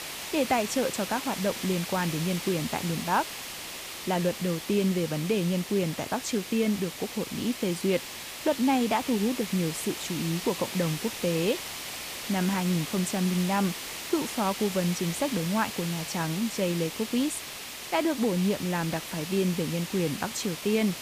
để tài trợ cho các hoạt động liên quan đến nhân quyền tại miền Bắc. Là luật đầu tiên về vấn đề nhân quyền tại Bắc Triều Tiên được Quốc hội Mỹ phê duyệt, luật này đã thu hút được nhiều sự chú ý của cộng đồng quốc tế. Năm 2005, cựu phó cố vấn chính sách đối ngoại của nhà trắng Jay LeCoupes đã được bổ nhiệm làm đặc phái viên về nhân quyền Bắc Triều Tiên.